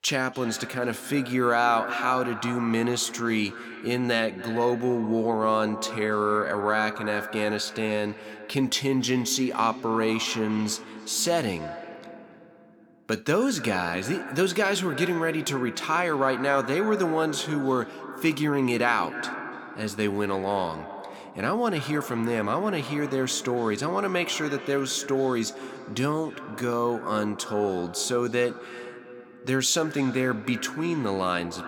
chaplains to kind of figure out how to do ministry in that global war on terror, Iraq and Afghanistan contingency operations setting. But those guys, those guys who are getting ready to retire right now, they were the ones who were figuring it out. As they went along. And I want to hear from them. I want to hear their stories. I want to make sure that those stories don't go untold so that there's something there between the lines